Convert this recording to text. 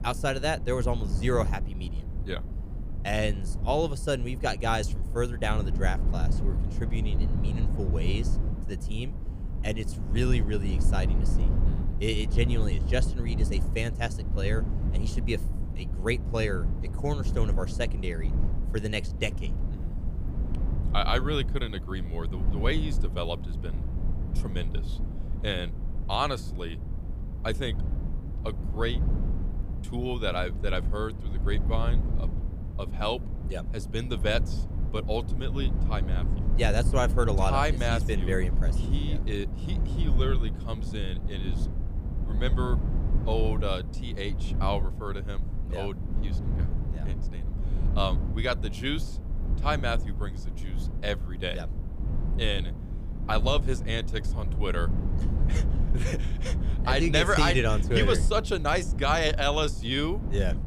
outside of that there was almost zero happy medium yeah and all of a sudden we've got guys from further down in the draft class who are contributing in meaningful ways to the team and it's really really exciting to see mm. it, it genuinely is justin reed is a fantastic player and he should be a, a great player a cornerstone of our secondary for the next decade, mm. I, I really couldn't agree more. The, the way he's developed has been tremendous. And honestly, I think a great tool that I've, that I've heard through the grapevine of, of help yeah. has been the vets, but ultimately, Ty Matthew. Yeah, that's what I've heard a lot Ty of. Ty has been very impressive. He, yeah. is, he He literally comes in and is, remember old TH, uh, I'll refer to him. Yeah. Old, Houston guy, yeah, can't stand him. Um, we got the juice. Ty Matthew brings the juice every day, and yeah. I love his antics on Twitter. I, I think never he I, it on Twitter. he was such a nice guy at LSU, yeah.